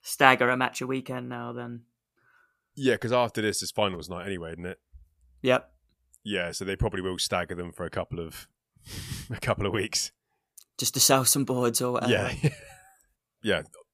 stagger a match a weekend now then. Yeah, because after this is finals night anyway, isn't it? Yep. Yeah, so they probably will stagger them for a couple of a couple of weeks. Just to sell some boards or whatever. Yeah. yeah,